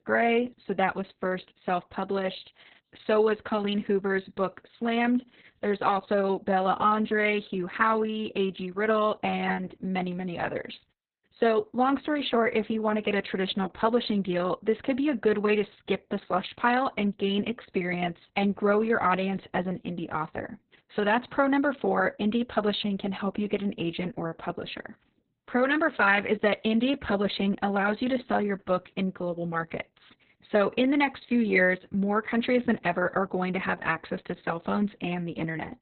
Gray. So that was first self-published. So was Colleen Hoover's book Slammed. There's also Bella Andre, Hugh Howie, A. G. Riddle, and many, many others. So long story short, if you want to get a traditional publishing deal, this could be a good way to skip the slush pile and gain experience and grow your audience as an indie author. So that's pro number four. Indie publishing can help you get an agent or a publisher. Pro number five is that indie publishing allows you to sell your book in global markets. So in the next few years, more countries than ever are going to have access to cell phones and the internet.